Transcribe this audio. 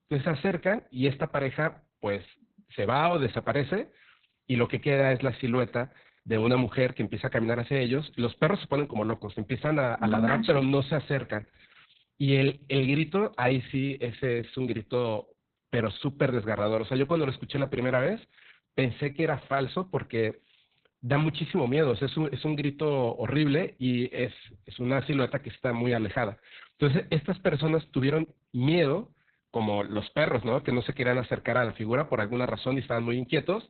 Entonces se acercan y esta pareja pues se va o desaparece y lo que queda es la silueta de una mujer que empieza a caminar hacia ellos. Los perros se ponen como locos, empiezan a, a ladrar, Manches. pero no se acercan. Y el el grito, ahí sí, ese es un grito, pero súper desgarrador. O sea, yo cuando lo escuché la primera vez... Pensé que era falso porque da muchísimo miedo. O sea, es, un, es un grito horrible y es, es una silueta que está muy alejada. Entonces, estas personas tuvieron miedo, como los perros, ¿no? Que no se querían acercar a la figura por alguna razón y estaban muy inquietos.